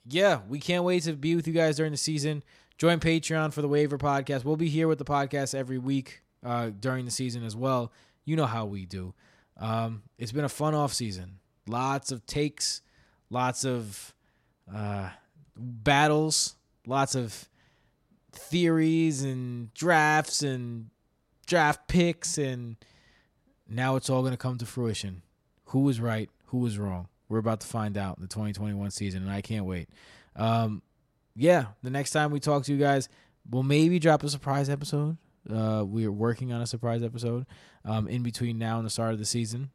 yeah, we can't wait to be with you guys during the season. Join Patreon for the waiver podcast. We'll be here with the podcast every week uh, during the season as well. You know how we do. Um, it's been a fun off season. Lots of takes. Lots of uh, battles. Lots of. Theories and drafts and draft picks and now it's all going to come to fruition. Who was right? Who was wrong? We're about to find out in the 2021 season, and I can't wait. Um, yeah, the next time we talk to you guys, we'll maybe drop a surprise episode. Uh, We're working on a surprise episode um, in between now and the start of the season,